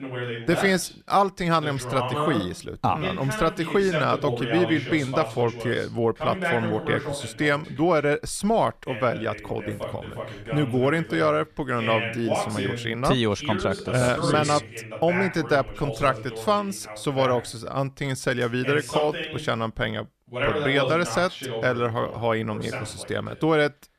Det finns, allting handlar om strategi i slutändan. Ja. Om strategin är att okej, okay, vi vill binda folk till vår plattform, vårt ekosystem. Då är det smart att välja att kod inte kommer. Nu går det inte att göra det på grund av deal som har gjorts innan. Tioårskontraktet, eh, Men att om inte det kontraktet fanns så var det också att antingen sälja vidare kod och tjäna pengar på ett bredare sätt eller ha, ha inom ekosystemet. Då är det ett